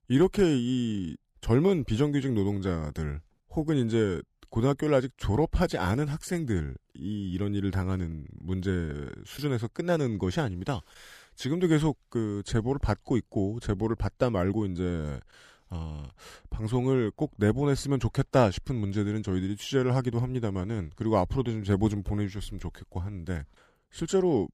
이렇게 이 젊은 비정규직 노동자들 혹은 이제 고등학교를 아직 졸업하지 않은 학생들이 이런 일을 당하는 문제 수준에서 끝나는 것이 아닙니다. 지금도 계속 그 제보를 받고 있고, 제보를 받다 말고 이제, 어, 방송을 꼭 내보냈으면 좋겠다 싶은 문제들은 저희들이 취재를 하기도 합니다만은, 그리고 앞으로도 좀 제보 좀 보내주셨으면 좋겠고 하는데, 실제로